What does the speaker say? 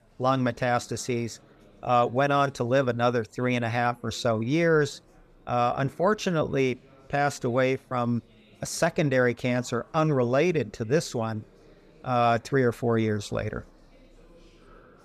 lung metastases, uh, went on to live another three and a half or so years, uh, unfortunately passed away from a secondary cancer unrelated to this one uh, three or four years later.